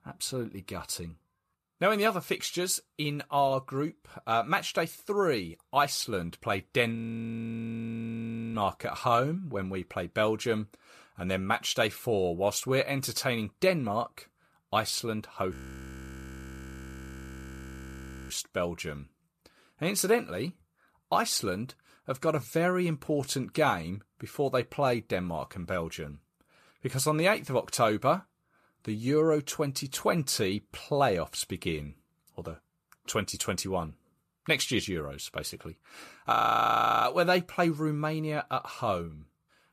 absolutely gutting. Now, in the other fixtures in our group, uh, match day three, Iceland play Denmark at home. When we play Belgium, and then match day four, whilst we're entertaining Denmark, Iceland host Belgium. And incidentally, Iceland have got a very important game before they play Denmark and Belgium, because on the eighth of October. The Euro 2020 playoffs begin, or the 2021, next year's Euros, basically, uh, where they play Romania at home.